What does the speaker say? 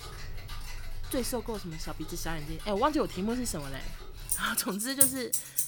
最受够什么小鼻子小眼睛，哎，我忘记我题目是什么嘞。后总之就是